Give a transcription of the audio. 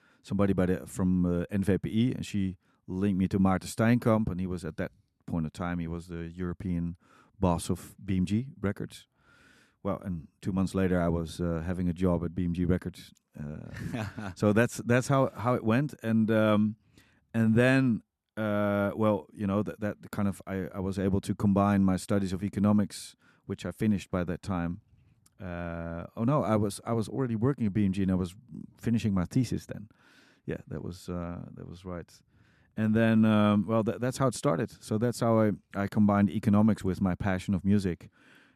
somebody by the, from uh, nvpe and she linked me to martin steinkamp and he was at that point of time he was the european boss of bmg records well, and two months later, I was uh, having a job at BMG Records. Uh, so that's that's how how it went, and um, and then uh, well, you know that that kind of I, I was able to combine my studies of economics, which I finished by that time. Uh, oh no, I was I was already working at BMG and I was finishing my thesis then. Yeah, that was uh, that was right, and then um, well, th- that's how it started. So that's how I I combined economics with my passion of music.